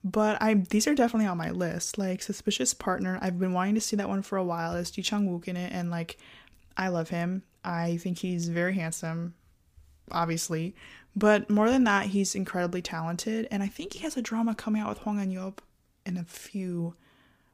But I these are definitely on my list. Like Suspicious Partner, I've been wanting to see that one for a while. Is Ji Chang Wook in it? And like. I love him. I think he's very handsome, obviously. But more than that, he's incredibly talented and I think he has a drama coming out with Hong Yanob in a few